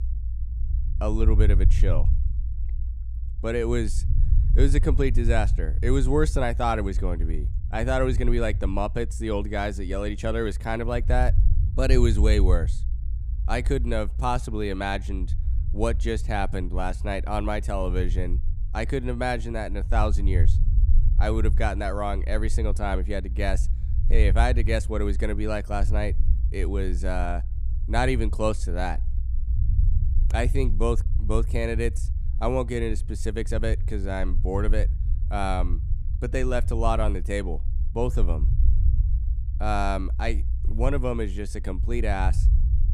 a little bit of a chill but it was it was a complete disaster. It was worse than I thought it was going to be. I thought it was going to be like the Muppets, the old guys that yell at each other. It was kind of like that, but it was way worse. I couldn't have possibly imagined what just happened last night on my television. I couldn't imagine that in a thousand years. I would have gotten that wrong every single time if you had to guess. Hey, if I had to guess what it was going to be like last night, it was uh, not even close to that. I think both both candidates I won't get into specifics of it because I'm bored of it. Um, but they left a lot on the table, both of them. Um, I one of them is just a complete ass,